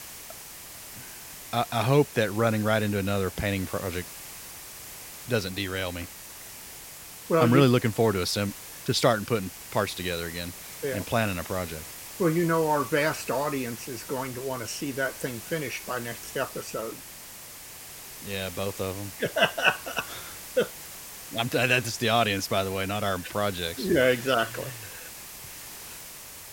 I, I hope that running right into another painting project doesn't derail me. Well, I'm you, really looking forward to starting to start putting parts together again yeah. and planning a project. Well, you know, our vast audience is going to want to see that thing finished by next episode. Yeah, both of them. I'm t- that's just the audience, by the way, not our projects. Yeah, exactly.